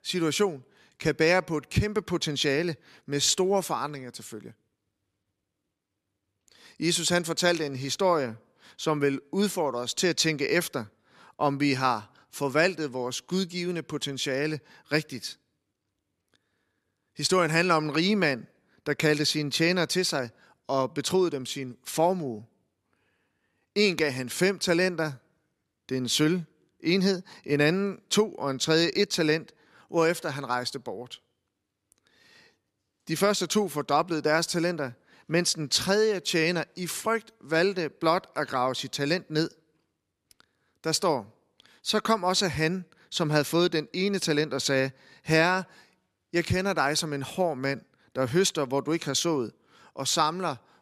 situation kan bære på et kæmpe potentiale med store forandringer til følge. Jesus han fortalte en historie, som vil udfordre os til at tænke efter, om vi har forvaltet vores gudgivende potentiale rigtigt. Historien handler om en rige mand, der kaldte sine tjenere til sig og betroede dem sin formue. En gav han fem talenter, den er en sølv enhed, en anden to, og en tredje et talent, hvorefter efter han rejste bort. De første to fordoblede deres talenter, mens den tredje tjener i frygt valgte blot at grave sit talent ned. Der står, så kom også han, som havde fået den ene talent og sagde, Herre, jeg kender dig som en hård mand, der høster, hvor du ikke har sået, og samler